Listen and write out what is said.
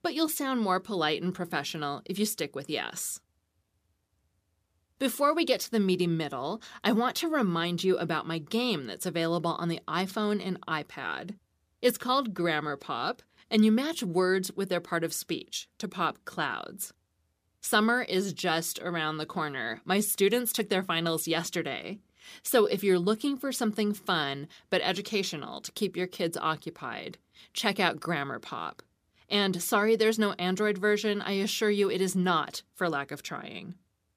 but you'll sound more polite and professional if you stick with yes. Before we get to the meaty middle, I want to remind you about my game that's available on the iPhone and iPad. It's called Grammar Pop, and you match words with their part of speech to pop clouds. Summer is just around the corner. My students took their finals yesterday. So, if you're looking for something fun but educational to keep your kids occupied, check out Grammar Pop. And sorry there's no Android version, I assure you it is not for lack of trying.